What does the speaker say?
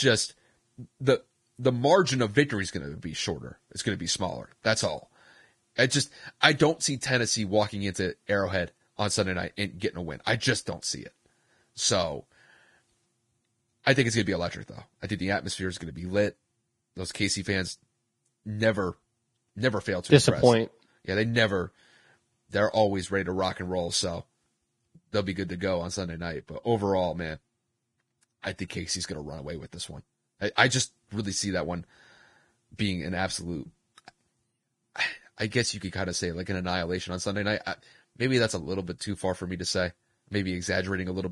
just the. The margin of victory is going to be shorter. It's going to be smaller. That's all. I just, I don't see Tennessee walking into Arrowhead on Sunday night and getting a win. I just don't see it. So I think it's going to be electric, though. I think the atmosphere is going to be lit. Those Casey fans never, never fail to disappoint. Impress. Yeah, they never, they're always ready to rock and roll. So they'll be good to go on Sunday night. But overall, man, I think Casey's going to run away with this one. I, I just, Really see that one being an absolute, I guess you could kind of say like an annihilation on Sunday night. Maybe that's a little bit too far for me to say, maybe exaggerating a little